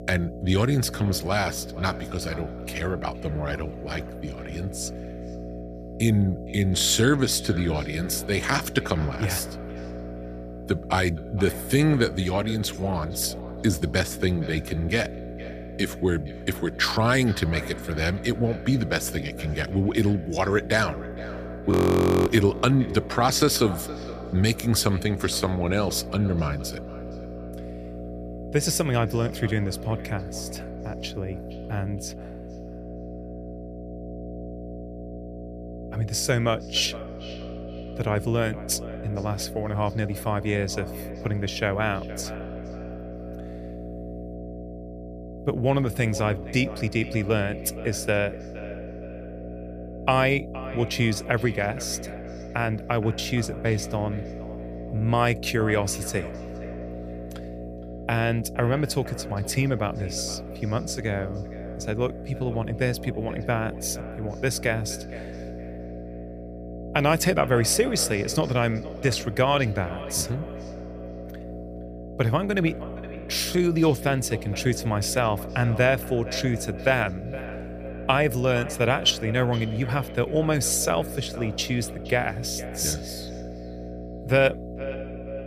and the audience comes last not because i don't care about them or i don't like the audience in in service to the audience they have to come last yeah. the i the thing that the audience wants is the best thing they can get if we're if we're trying to make it for them it won't be the best thing it can get it'll water it down it'll un, the process of Making something for someone else undermines it. This is something I've learned through doing this podcast, actually. And I mean, there's so much that I've learned in the last four and a half, nearly five years of putting this show out. But one of the things I've deeply, deeply learned is that I will choose every guest. And I will choose it based on my curiosity. And I remember talking to my team about this a few months ago. I said, look, people are wanting this, people are wanting that, people want this guest. And I take that very seriously. It's not that I'm disregarding that. Mm-hmm. But if I'm going to be truly authentic and true to myself and therefore true to them, I've learned that actually, no wrong, and you have to almost selfishly choose the guests yes. that